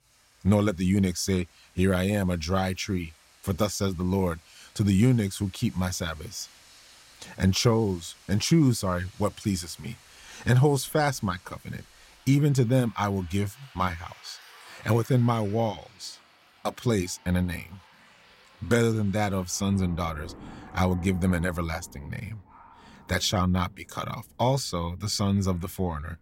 Nor let the eunuch say, Here I am, a dry tree. For thus says the Lord, To the eunuchs who keep my Sabbaths, and chose and choose, sorry, what pleases me, and holds fast my covenant, even to them I will give my house, and within my walls a place and a name, better than that of sons and daughters, I will give them an everlasting name that shall not be cut off, also the sons of the foreigner